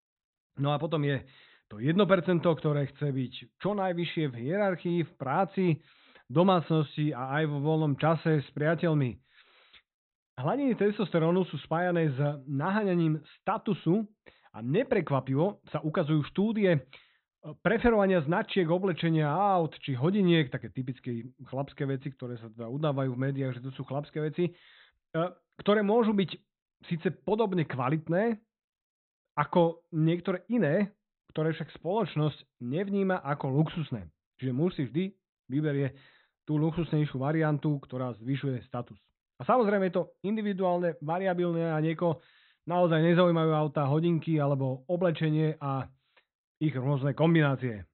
No a potom je to 1%, ktoré chce byť čo najvyššie v hierarchii, v práci, domácnosti a aj vo voľnom čase s priateľmi. Hladiny testosterónu sú spájané s naháňaním statusu a neprekvapivo sa ukazujú štúdie preferovania značiek, oblečenia, aut či hodiniek, také typické chlapské veci, ktoré sa teda udávajú v médiách, že to sú chlapské veci, ktoré môžu byť síce podobne kvalitné, ako niektoré iné, ktoré však spoločnosť nevníma ako luxusné. Čiže muž si vždy vyberie tú luxusnejšiu variantu, ktorá zvyšuje status. A samozrejme je to individuálne, variabilné a nieko naozaj nezaujímajú autá, hodinky alebo oblečenie a ich rôzne kombinácie.